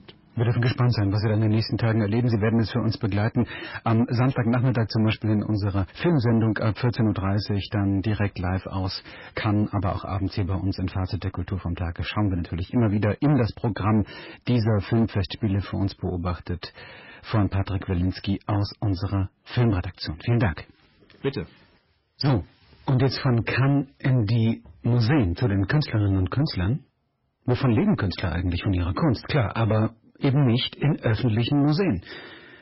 Wir dürfen gespannt sein, was wir dann in den nächsten Tagen erleben. Sie werden es für uns begleiten. Am Samstagnachmittag zum Beispiel in unserer Filmsendung ab 14.30 Uhr, dann direkt live aus Cannes, aber auch abends hier bei uns in Fazit der Kultur vom Tage schauen wir natürlich immer wieder in das Programm dieser Filmfestspiele, für uns beobachtet von Patrick Welinski aus unserer Filmredaktion. Vielen Dank. Bitte. So, und jetzt von Cannes in die Museen zu den Künstlerinnen und Künstlern. Wovon leben Künstler eigentlich von ihrer Kunst? Klar, aber eben nicht in öffentlichen Museen.